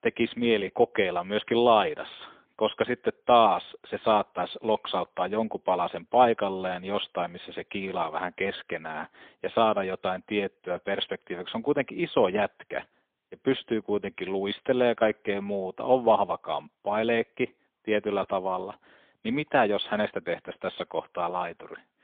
tekisi mieli kokeilla myöskin laidassa, koska sitten taas se saattaisi loksauttaa jonkun palasen paikalleen jostain, missä se kiilaa vähän keskenään ja saada jotain tiettyä perspektiiviä, se on kuitenkin iso jätkä ja pystyy kuitenkin luistelemaan ja kaikkea muuta, on vahva kamppaileekin tietyllä tavalla, niin mitä jos hänestä tehtäisiin tässä kohtaa laituri?